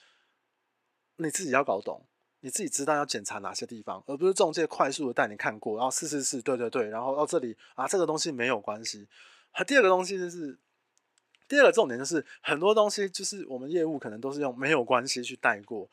你自己要搞懂，你自己知道要检查哪些地方，而不是中介快速的带你看过，然后是是是，对对对，然后到这里啊，这个东西没有关系、啊。第二个东西就是。第二个重点就是，很多东西就是我们业务可能都是用没有关系去带过